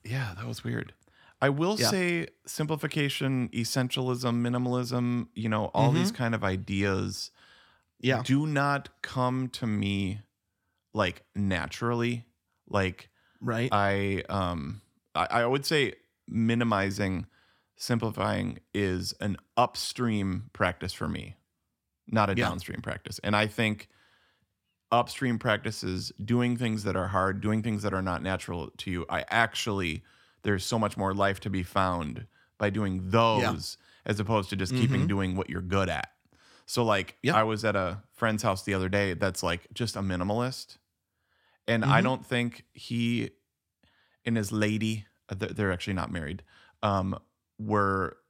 yeah that was weird i will yeah. say simplification essentialism minimalism you know all mm-hmm. these kind of ideas yeah. do not come to me like naturally like right I, um, I i would say minimizing simplifying is an upstream practice for me not a yeah. downstream practice. And I think upstream practices doing things that are hard, doing things that are not natural to you, I actually there's so much more life to be found by doing those yeah. as opposed to just mm-hmm. keeping doing what you're good at. So like yep. I was at a friend's house the other day that's like just a minimalist. And mm-hmm. I don't think he and his lady they're actually not married. Um were